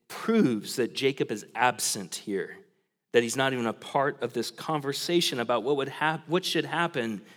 proves that jacob is absent here that he's not even a part of this conversation about what would happen what should happen